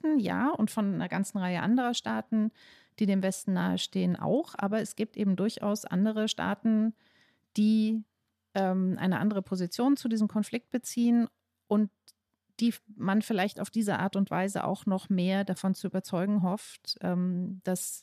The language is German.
ja, und von einer ganzen Reihe anderer Staaten, die dem Westen nahestehen, auch. Aber es gibt eben durchaus andere Staaten, die ähm, eine andere Position zu diesem Konflikt beziehen. Und die man vielleicht auf diese Art und Weise auch noch mehr davon zu überzeugen hofft, dass